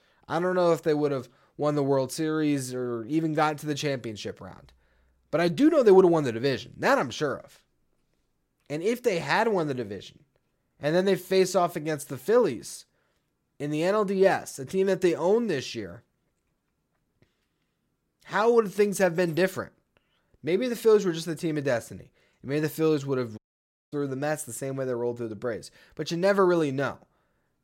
I don't know if they would have. Won the World Series or even gotten to the championship round. But I do know they would have won the division. That I'm sure of. And if they had won the division and then they face off against the Phillies in the NLDS, a team that they own this year, how would things have been different? Maybe the Phillies were just the team of destiny. Maybe the Phillies would have through the mess the same way they rolled through the Braves. But you never really know.